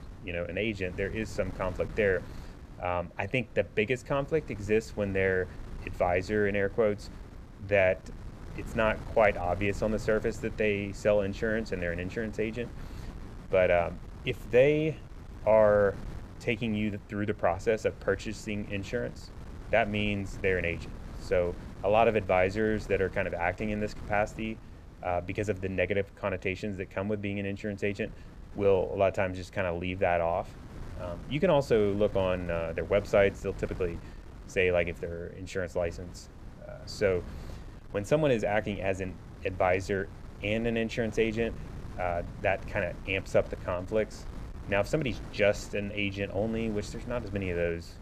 you know, an agent. There is some conflict there. Um, I think the biggest conflict exists when they're advisor in air quotes, that it's not quite obvious on the surface that they sell insurance and they're an insurance agent. But um, if they are, taking you through the process of purchasing insurance, that means they're an agent. So a lot of advisors that are kind of acting in this capacity uh, because of the negative connotations that come with being an insurance agent will a lot of times just kind of leave that off. Um, you can also look on uh, their websites. They'll typically say like if they're insurance license. Uh, so when someone is acting as an advisor and an insurance agent, uh, that kind of amps up the conflicts now if somebody's just an agent only which there's not as many of those